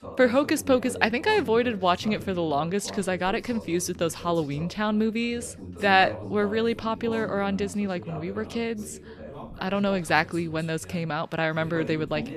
for Hocus Pocus, I think I avoided watching it for the longest because I got it confused with those Halloween town movies. That were really popular or on Disney like when we were kids. I don't know exactly when those came out, but I remember they would like